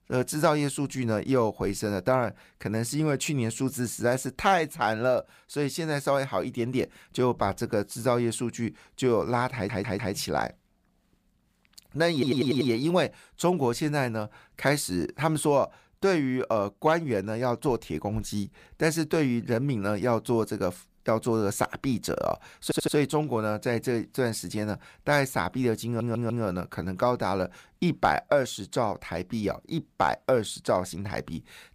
呃，制造业数据呢又回升了。当然，可能是因为去年数字实在是太惨了，所以现在稍微好一点点，就把这个制造业数据就拉抬起来。那也因为中国现在呢，开始他们说，对于呃官员呢要做铁公鸡，但是对于人民呢要做这个要做这个撒币者哦，所以中国呢在这这段时间呢，大概撒币的金额呢可能高达了一百二十兆台币啊，一百二十兆新台币